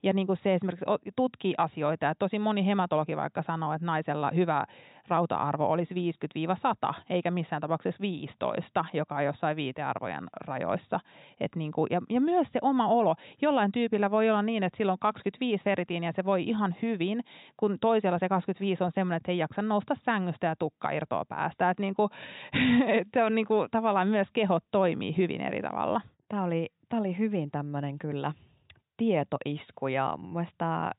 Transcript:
ja niinku se esimerkiksi tutkii asioita, Et tosi moni hematologi vaikka sanoo, että naisella hyvä rautaarvo olisi 50-100, eikä missään tapauksessa 15, joka on jossain viitearvojen rajoissa. Et niin kuin, ja, ja, myös se oma olo. Jollain tyypillä voi olla niin, että silloin 25 feritiin ja se voi ihan hyvin, kun toisella se 25 on sellainen, että ei jaksa nousta sängystä ja tukka irtoa päästä. Et niin kuin, se on niin kuin, tavallaan myös kehot toimii hyvin eri tavalla. Tämä oli, tämä oli hyvin tämmöinen kyllä tietoisku ja muistaa